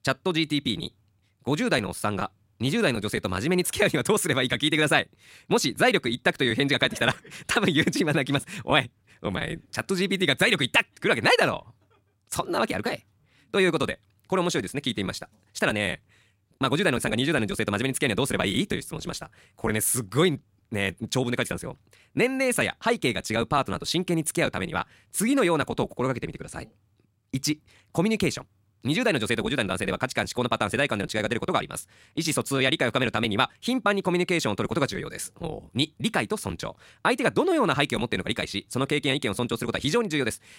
チャット GTP に50代のおっさんが20代の女性と真面目に付き合うにはどうすればいいか聞いてくださいもし「財力一択」という返事が返ってきたら多分友人は泣きますおいお前チャット GPT が「財力いった!」ってくるわけないだろうそんなわけあるかいということでこれ面白いですね聞いてみましたしたらね、まあ、50代のおじさんが20代の女性と真面目に付き合うにはどうすればいいという質問しましたこれねすっごい、ね、長文で書いてたんですよ年齢差や背景が違うパートナーと真剣に付き合うためには次のようなことを心がけてみてください1コミュニケーション20代の女性と50代の男性では価値観・思考のパターン世代間での違いが出ることがあります意思疎通や理解を深めるためには頻繁にコミュニケーションをとることが重要ですお2理解と尊重相手がどのような背景を持っているのか理解しその経験や意見を尊重することは非常に重要です